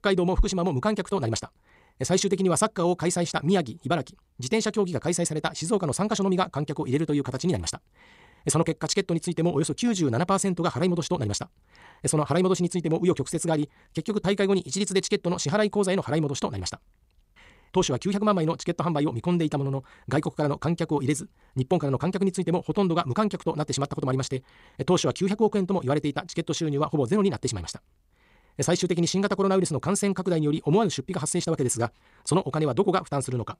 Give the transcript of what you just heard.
海道も福島も無観客となりました。最終的にはサッカーを開催した宮城、茨城、自転車競技が開催された静岡の3カ所のみが観客を入れるという形になりました。その結果チケットについてもおよそ97%が払い戻しとなりました。その払い戻しについても紆余曲折があり、結局大会後に一律でチケットの支払い口座への払い戻しとなりました。当初は900万枚のチケット販売を見込んでいたものの、外国からの観客を入れず、日本からの観客についてもほとんどが無観客となってしまったこともありまして、当初は900億円とも言われていたチケット収入はほぼゼロになってしまいました。最終的に新型コロナウイルスの感染拡大により思わぬ出費が発生したわけですが、そのお金はどこが負担するのか